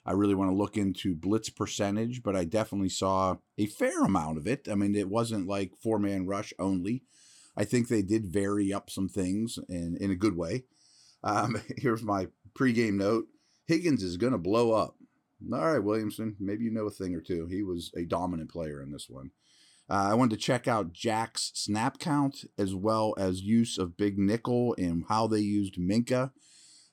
I really want to look into Blitz percentage, but I definitely saw a fair amount of it. I mean, it wasn't like four-man rush only. I think they did vary up some things in, in a good way. Um, here's my pregame note. Higgins is going to blow up. All right, Williamson, maybe you know a thing or two. He was a dominant player in this one. Uh, I wanted to check out Jack's snap count as well as use of Big Nickel and how they used Minka.